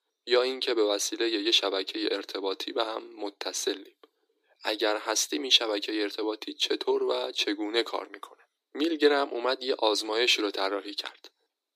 یا اینکه به وسیله یه شبکه ارتباطی به هم متصلیم اگر هستی می شبکه ارتباطی چطور و چگونه کار میکنه میلگرم اومد یه آزمایش رو طراحی کرد